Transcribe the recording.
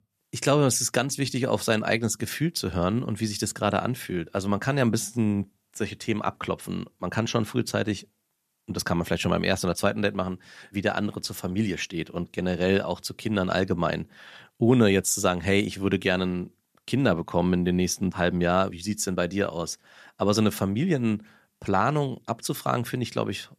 Ich glaube, es ist ganz wichtig, auf sein eigenes Gefühl zu hören und wie sich das gerade anfühlt. Also, man kann ja ein bisschen solche Themen abklopfen. Man kann schon frühzeitig. Das kann man vielleicht schon beim ersten oder zweiten Date machen, wie der andere zur Familie steht und generell auch zu Kindern allgemein. Ohne jetzt zu sagen, hey, ich würde gerne Kinder bekommen in den nächsten halben Jahr, wie sieht's denn bei dir aus? Aber so eine Familienplanung abzufragen, finde ich, glaube ich,